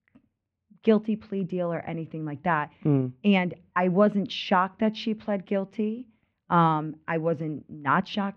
guilty plea deal or anything like that. Mm. And I wasn't shocked that she pled guilty. Um, I wasn't not